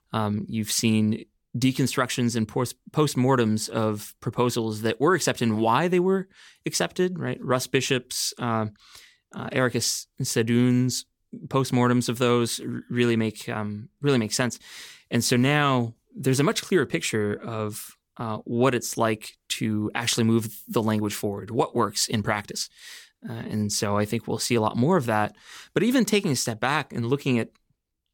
you've seen deconstructions and post mortems of proposals that were accepted and why they were accepted, right? Russ Bishop's, uh, uh, Ericus Sadoon's post mortems of those really make um, really make sense, and so now there's a much clearer picture of uh, what it's like to actually move the language forward what works in practice uh, and so i think we'll see a lot more of that but even taking a step back and looking at